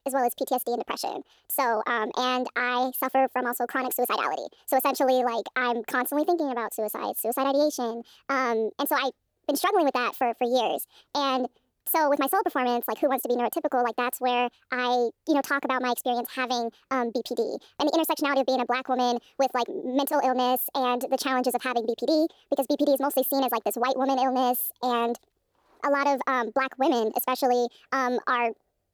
as well as PTSD and depression. So, um, and I suffer from also chronic suicidality. So essentially, like I'm constantly thinking about suicide, suicide ideation, um, and so I've been struggling with that for for years. And so, with my soul performance, like who wants to be neurotypical? Like that's where I. You know, talk about my experience having um, BPD and the intersectionality of being a Black woman with like mental illness and the challenges of having BPD, because BPD is mostly seen as like this white woman illness. And a lot of um, Black women, especially, um, are.